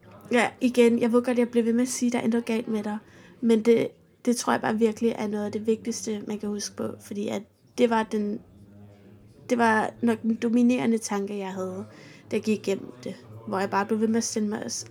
ja, igen, jeg ved godt, at jeg bliver ved med at sige, at der er endnu med dig. Men det, det tror jeg bare virkelig er noget af det vigtigste, man kan huske på. Fordi at det, var den, det var nok den dominerende tanke, jeg havde, der gik igennem det. Hvor jeg bare blev ved med at stille, mig,